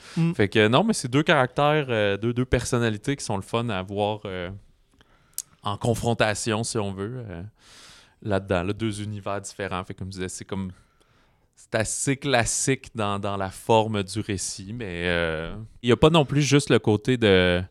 fait que euh, non mais c'est deux caractères euh, deux deux personnalités qui sont le fun à voir euh, en confrontation si on veut euh, Là-dedans, là dedans deux univers différents fait comme je disais c'est comme c'est assez classique dans, dans la forme du récit mais euh... il y a pas non plus juste le côté de